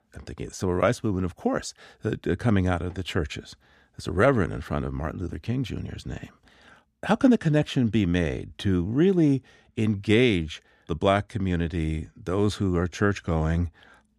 I'm thinking of the civil rights movement of course, coming out of the churches. There's a reverend in front of Martin Luther King Jr.'s name. How can the connection be made to really engage the black community, those who are church going,